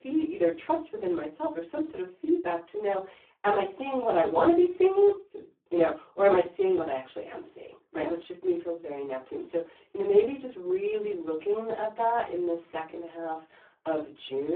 either trust within myself or some sort of feedback to know, am I seeing what I wanna be seeing? Just you know or am i seeing what i actually am seeing right yeah. which for me feels very neptune so you know maybe just really looking at that in the second half of